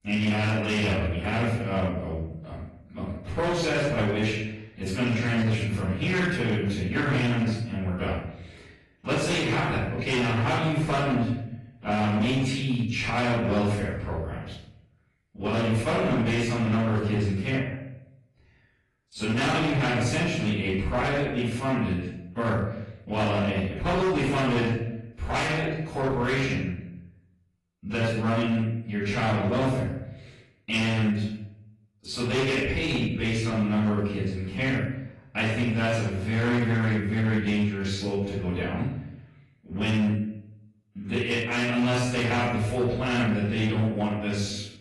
and you had it laid out and you had a, a, a, a process by which it's going to transition from here to, to your hands and we're done. Let's say you have that. Okay, now how do you fund uh, Métis child welfare programs? Well, you fund them based on the number of kids in care. So now you have essentially a privately funded or well a, a publicly funded private corporation that's running your child welfare, and so they get paid based on the number of kids in care. I think that's a very, very, very dangerous slope to go down when the, it, unless they have the full plan that they don't want this